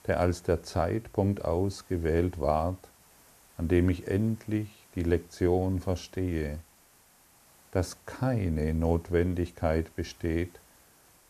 der als der Zeitpunkt ausgewählt ward, an dem ich endlich die Lektion verstehe, dass keine Notwendigkeit besteht,